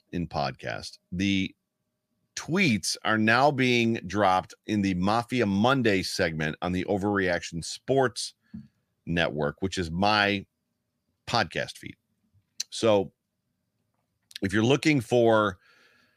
in podcast. The tweets are now being dropped in the Mafia Monday segment on the Overreaction Sports network, which is my Podcast feed. So if you're looking for